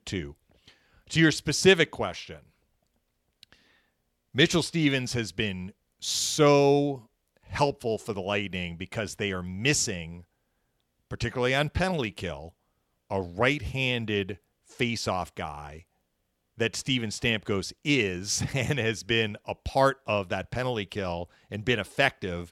too. To your specific question, Mitchell Stevens has been so helpful for the Lightning because they are missing particularly on penalty kill a right-handed Face off guy that Steven Stamp goes is and has been a part of that penalty kill and been effective